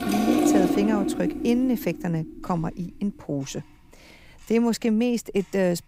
blive taget fingeraftryk, inden effekterne kommer i en pose? Det er måske mest et